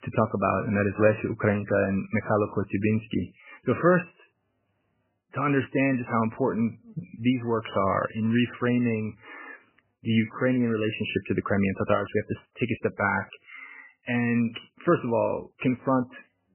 to talk about, and that is Lesya Ukrainka and Mikhail Kotyubinsky. So, first, to understand just how important these works are in reframing the Ukrainian relationship to the Crimean Tatars, we have to take a step back and, first of all, confront